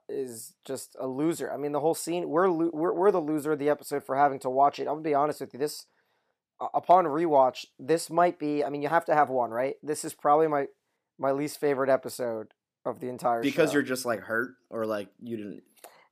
uh is just a loser i mean the whole scene we're lo- we're, we're the loser of the episode for having to watch it i'm gonna be honest with you this Upon rewatch, this might be—I mean, you have to have one, right? This is probably my my least favorite episode of the entire. Because show. you're just like hurt, or like you didn't.